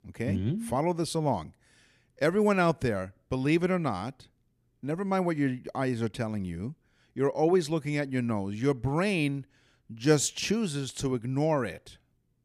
Okay? Mm-hmm. Follow this along. Everyone out there, believe it or not, never mind what your eyes are telling you, you're always looking at your nose. Your brain just chooses to ignore it.